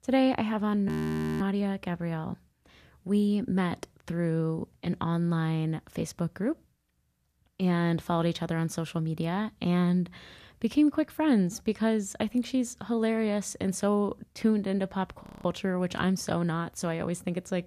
Today I have on Nadia Gabrielle. We met through an online Facebook group and followed each other on social media and became quick friends because I think she's hilarious and so tuned into pop culture, which I'm so not. So I always think it's